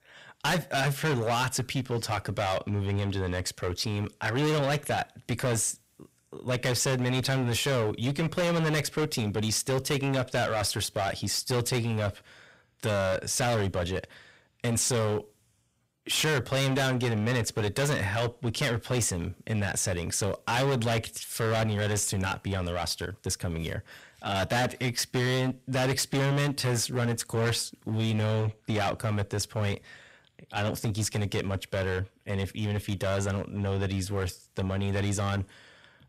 I've I've heard lots of people talk about moving him to the next pro team. I really don't like that because like I've said many times in the show, you can play him on the next pro team, but he's still taking up that roster spot. He's still taking up the salary budget. And so sure, play him down and get him minutes, but it doesn't help. We can't replace him in that setting. So I would like for Rodney Redis to not be on the roster this coming year. Uh, that experience, that experiment has run its course. We know the outcome at this point. I don't think he's going to get much better. And if, even if he does, I don't know that he's worth the money that he's on.